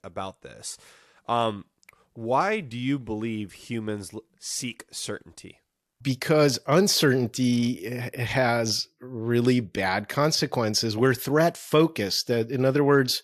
about this. Um, why do you believe humans seek certainty? Because uncertainty has really bad consequences. We're threat focused. In other words,